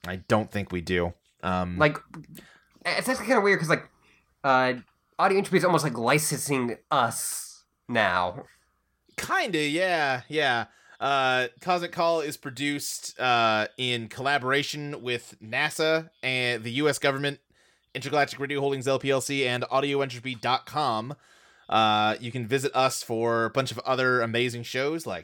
i don't think we do um like it's actually kind of weird because like uh audio is almost like licensing us now kinda yeah yeah uh cosmic call is produced uh in collaboration with nasa and the us government intergalactic radio holdings, LPLC and audio Uh, you can visit us for a bunch of other amazing shows